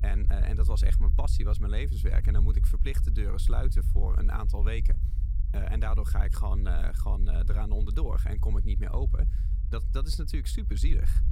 En, uh, en dat was echt mijn passie, was mijn levenswerk. En dan moet ik verplichte de deuren sluiten voor een aantal weken. Uh, en daardoor ga ik gewoon, uh, gewoon uh, eraan onderdoor... en kom ik niet meer open... Dat, dat is natuurlijk super zielig.